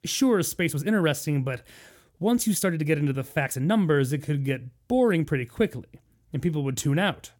Sure, space was interesting, but once you started to get into the facts and numbers, it could get boring pretty quickly, and people would tune out,